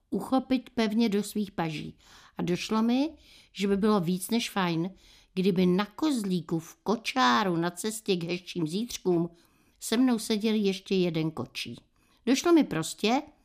uchopit pevně do svých paží. A došlo mi, že by bylo víc než fajn, kdyby na kozlíku v kočáru na cestě k hezčím zítřkům se mnou seděl ještě jeden kočí. Došlo mi prostě,